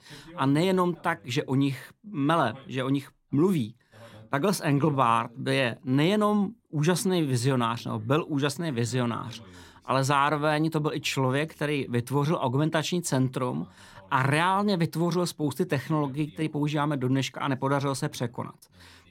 A nejenom tak, že o nich mele, že o nich mluví, Douglas Engelbart byl nejenom úžasný vizionář, byl úžasný vizionář, ale zároveň to byl i člověk, který vytvořil augmentační centrum a reálně vytvořil spousty technologií, které používáme do dneška a nepodařilo se je překonat.